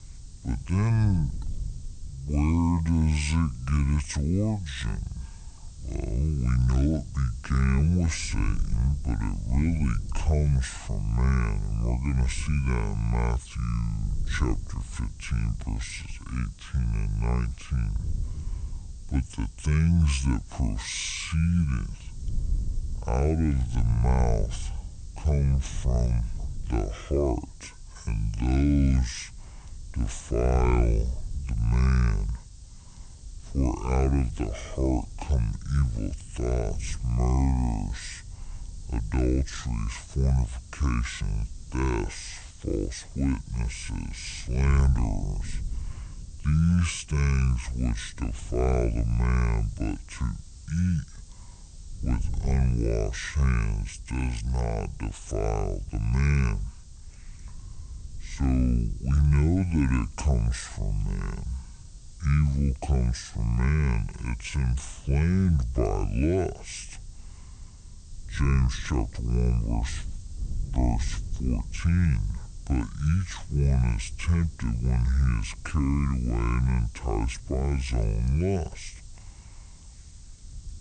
but then where does it get its origin well we know it began with satan but it really comes from man and we're going to see that in Matthew chapter 15 verses 18 and 19 but the things that proceedeth out of the mouth come from the heart and those defile the man for out of the heart come evil thoughts murders Adulteries, fornication, thefts, false witnesses, slanderers—these things which defile the man. But to eat with unwashed hands does not defile the man. So we know that it comes from man. Evil comes from man. It's inflamed by lust. James chapter one verse verse fourteen. But each one is tempted when he is carried away and enticed by his own lust.